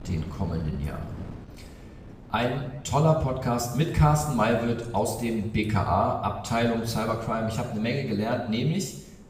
den kommenden Jahren. Ein toller Podcast mit Carsten May wird aus dem BKA-Abteilung Cybercrime. Ich habe eine Menge gelernt, nämlich